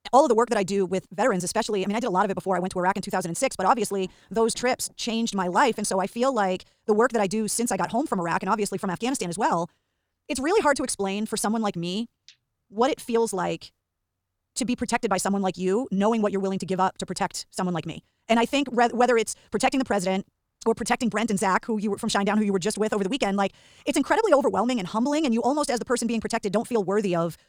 all of the work that I do with veterans, especially, I mean, I did a lot of it before I went to Iraq in 2006, but obviously those trips changed my life. And so I feel like the work that I do since I got home from Iraq and obviously from Afghanistan as well. It's really hard to explain for someone like me what it feels like to be protected by someone like you knowing what you're willing to give up to protect someone like me and I think re- whether it's protecting the president or protecting Brent and Zach who you were from shinedown who you were just with over the weekend like, it's incredibly overwhelming and humbling and you almost as the person being protected don't feel worthy of